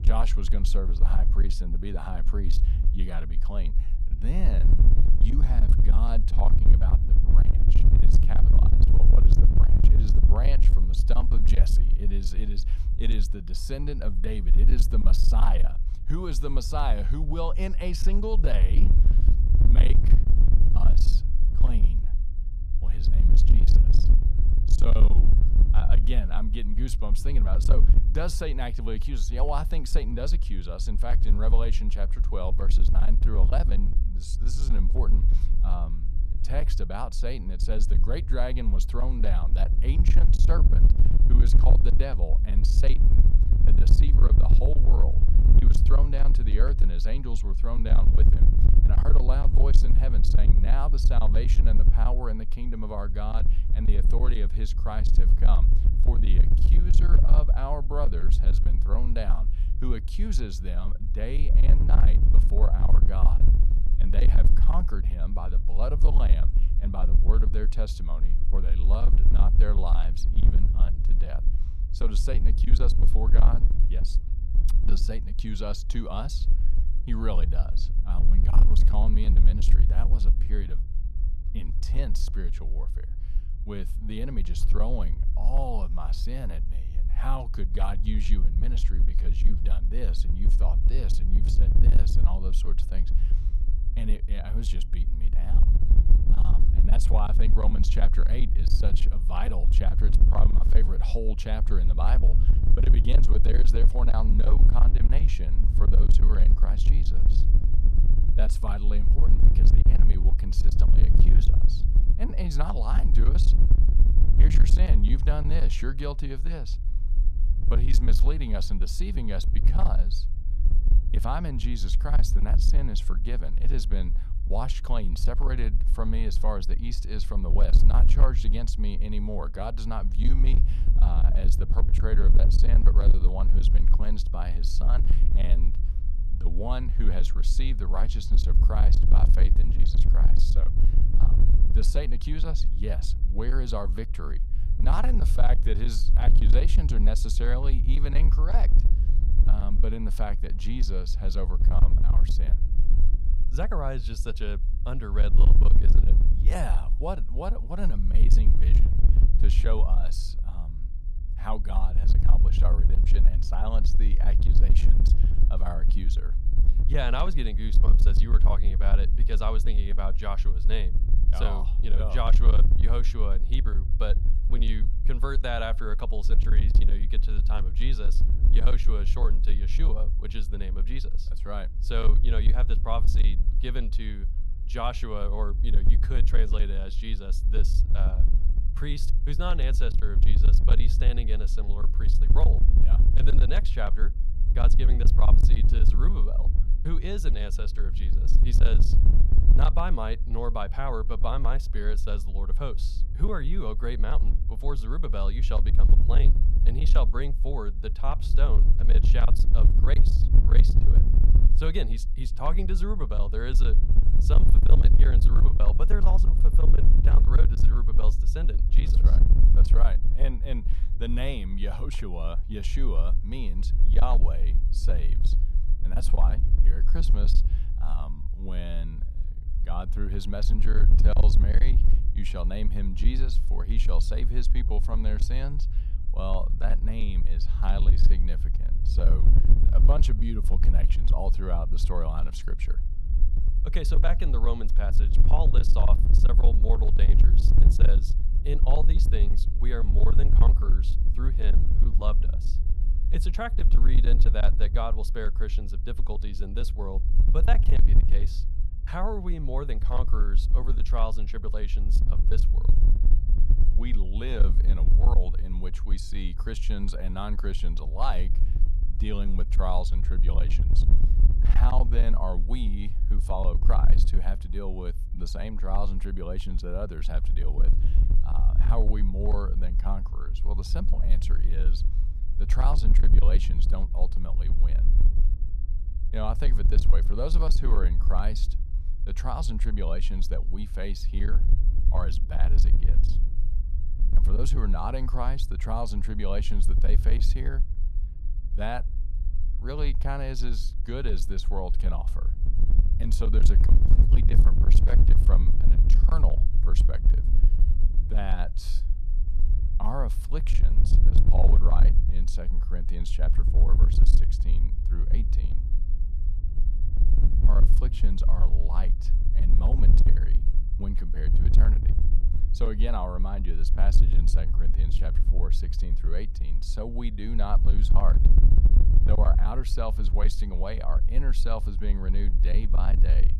Joshua's going to serve as the high priest, and to be the high priest, you got to be clean. Then you have God talking about the branch, and it's capitalized. Well, what is the branch? It is the branch from the stump of Jesse. It is, it is, it is the descendant of David. It is the Messiah, who is the Messiah who will in a single day make us clean. Well, his name is Jesus. So uh, again, I'm getting goosebumps thinking about it. so does Satan actively accuse us yeah well, I think Satan does accuse us in fact, in Revelation chapter twelve verses nine through eleven this this is an important um Text about Satan, it says, The great dragon was thrown down, that ancient serpent who is called the devil, and Satan, the deceiver of the whole world. He was thrown down to the earth, and his angels were thrown down with him. And I heard a loud voice in heaven saying, Now the salvation and the power and the kingdom of our God and the authority of his Christ have come. For the accuser of our brothers has been thrown down, who accuses them day and night before our God. And they have conquered him by the blood of the Lamb and by the word of their testimony, for they loved not their lives even unto death. So, does Satan accuse us before God? Yes. Does Satan accuse us to us? He really does. Uh, when God was calling me into ministry, that was a period of intense spiritual warfare with the enemy just throwing all of my sin at me. And how could God use you in ministry because you've done this and you've thought this and you've said this and all those sorts of things? And it, it was just beating me down. Um, and that's why I think Romans chapter eight is such a vital chapter. It's probably my favorite whole chapter in the Bible. But it begins with There is therefore now no condemnation for those who are in Christ Jesus. That's vitally important because the enemy will consistently accuse us. And, and he's not lying to us. Here's your sin. You've done this. You're guilty of this. But he's misleading us and deceiving us because. If I'm in Jesus Christ, then that sin is forgiven. It has been washed clean, separated from me as far as the East is from the West, not charged against me anymore. God does not view me uh, as the perpetrator of that sin, but rather the one who has been cleansed by his Son and the one who has received the righteousness of Christ by faith in Jesus Christ. So um, does Satan accuse us? Yes. Where is our victory? Not in the fact that his accusations are necessarily even incorrect. Um, but in the fact that Jesus has overcome our sin, Zechariah is just such a underread little book, isn't it? Yeah. What what what an amazing vision to show us um, how God has accomplished our redemption and silenced the accusations of our accuser. Yeah, and I was getting goosebumps as you were talking about it because I was thinking about Joshua's name. So oh, you know, oh. Joshua, Yehoshua in Hebrew, but. When you convert that after a couple of centuries, you know, you get to the time of Jesus, Yehoshua is shortened to Yeshua, which is the name of Jesus. That's right. So, you know, you have this prophecy given to Joshua, or, you know, you could translate it as Jesus, this uh, priest who's not an ancestor of Jesus, but he's standing in a similar priestly role. Yeah. And then the next chapter, God's giving this prophecy to Zerubbabel, who is an ancestor of Jesus. He says, not by might nor by power, but by my spirit, says the Lord of hosts. Who are you, O great mountain? Before Zerubbabel, you shall become a plain, and he shall bring forward the top stone amid shouts of grace, grace to it. So again, he's, he's talking to Zerubbabel. There is a some fulfillment here in Zerubbabel, but there's also fulfillment down the road to Zerubbabel's descendant, Jesus. That's Right. That's right. And and the name Yehoshua, Yeshua, means Yahweh saves, and that's why here at Christmas, um, when God, through his messenger, tells Mary, You shall name him Jesus, for he shall save his people from their sins. Well, that name is highly significant. So, a bunch of beautiful connections all throughout the storyline of scripture. Okay, so back in the Romans passage, Paul lists off several mortal dangers and says, In all these things, we are more than conquerors through him who loved us. It's attractive to read into that that God will spare Christians of difficulties in this world, but that can't be the case. How are we more than conquerors over the trials and tribulations of this world? We live in a world in which we see Christians and non Christians alike dealing with trials and tribulations. How then are we who follow Christ, who have to deal with the same trials and tribulations that others have to deal with, Uh, how are we more than conquerors? Well, the simple answer is the trials and tribulations don't ultimately win. You know, I think of it this way for those of us who are in Christ, the trials and tribulations that we face here are as bad as it gets. And for those who are not in Christ, the trials and tribulations that they face here, that really kind of is as good as this world can offer. And so there's a completely different perspective from an eternal perspective that our afflictions, as Paul would write in 2 Corinthians chapter 4 verses 16 through 18, our afflictions are light and momentary when compared to eternity. so again i'll remind you of this passage in 2 corinthians chapter 4 16 through 18 so we do not lose heart though our outer self is wasting away our inner self is being renewed day by day